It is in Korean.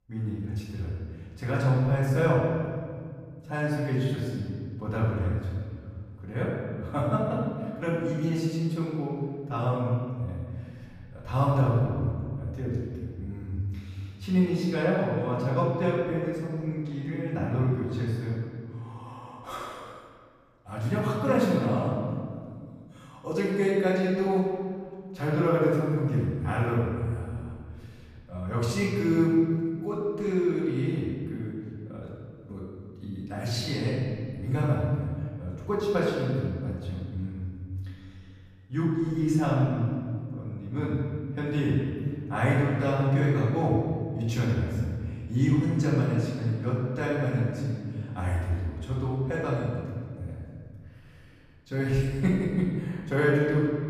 미니 같이 들어요. 제가 전파했어요. 사연 소개해 주셨으니 보답을 해야죠. 그래요? 그럼 이미의 시 신청곡 다음. 네. 다음, 다음 곡으로 띄워드릴게요. 음. 신인이 씨가요, 어, 작업대 옆에 있는 선풍기를 난로로 교체했어요. 아주 그 화끈하시구나. 어저께까지 또잘 돌아가던 선풍기를 난로로 이야. 어, 역시 그 꽃들이 그, 어, 뭐, 이 날씨에 민감하니까요. 어, 꽃집 하시는 분 맞죠? 음. 6223. 님은 현디 아이 둘다 학교에 가고 유치원에 갔어요. 이 혼자만의 시간이 몇달 만인지 아이들도 저도 해방입니다. 네, 저희 저희 애들도